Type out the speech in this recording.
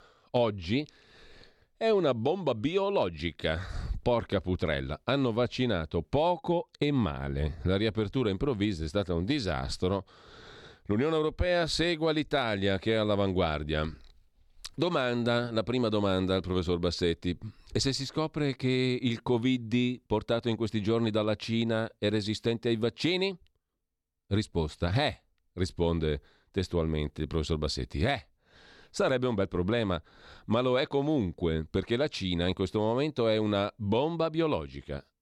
oggi è una bomba biologica. Porca putrella, hanno vaccinato poco e male. La riapertura improvvisa è stata un disastro. L'Unione Europea segue l'Italia che è all'avanguardia. Domanda, la prima domanda al professor Bassetti. E se si scopre che il Covid portato in questi giorni dalla Cina è resistente ai vaccini? Risposta, eh, risponde testualmente il professor Bassetti, eh. Sarebbe un bel problema, ma lo è comunque perché la Cina in questo momento è una bomba biologica.